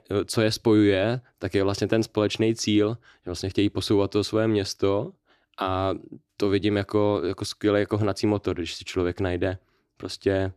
co je spojuje, tak je vlastně ten společný cíl, že vlastně chtějí posouvat to svoje město a to vidím jako, jako skvělý jako hnací motor, když si člověk najde prostě